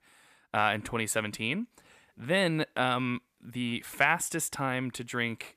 2017. Then um, the fastest time to drink